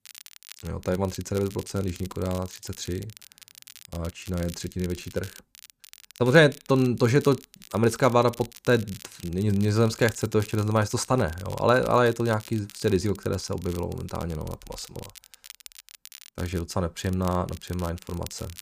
um, Jo Taiwan 39%, Korea 33% A Čína je třetí největší trh Samozřejmě to, to že to americká vláda pod té nizozemské chce, to ještě neznamená, že to stane, jo. Ale, ale je to nějaký vlastně, riziko, které se objevilo momentálně no, na to vlasovalo. Takže docela nepříjemná, nepříjemná informace.